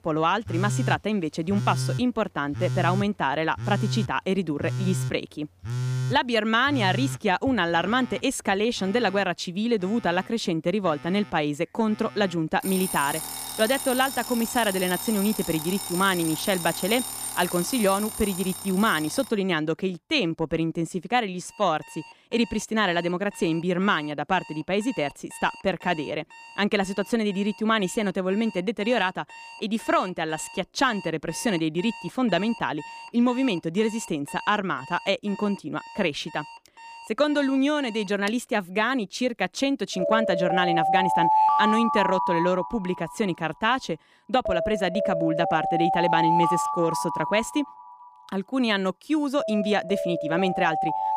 o altri, ma si tratta invece di un passo importante per aumentare la praticità e ridurre gli sprechi". La Birmania rischia un'allarmante escalation della guerra civile dovuta alla crescente rivolta nel paese contro la giunta militare. Lo ha detto l'Alta Commissaria delle Nazioni Unite per i diritti umani Michelle Bachelet al Consiglio ONU per i diritti umani, sottolineando che il tempo per intensificare gli sforzi e ripristinare la democrazia in Birmania da parte di paesi terzi sta per cadere. Anche la situazione dei diritti umani si è notevolmente deteriorata e di fronte alla schiacciante repressione dei diritti fondamentali, il movimento di resistenza armata è in continua crescita. Secondo l'Unione dei giornalisti afghani, circa 150 giornali in Afghanistan hanno interrotto le loro pubblicazioni cartacee dopo la presa di Kabul da parte dei talebani il mese scorso tra questi. Alcuni hanno chiuso in via definitiva, mentre altri